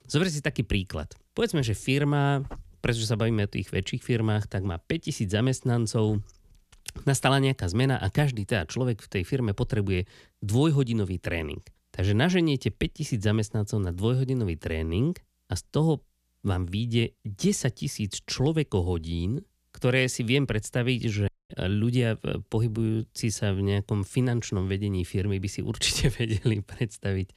Zober si taký príklad. Povedzme, že firma, pretože sa bavíme o tých väčších firmách, tak má 5000 zamestnancov, nastala nejaká zmena a každý človek v tej firme potrebuje dvojhodinový tréning. Takže naženiete 5000 zamestnancov na dvojhodinový tréning a z toho vám vyjde 10 000 človekohodín, ktoré si viem predstaviť, že ľudia pohybujúci sa v nejakom finančnom vedení firmy by si určite vedeli predstaviť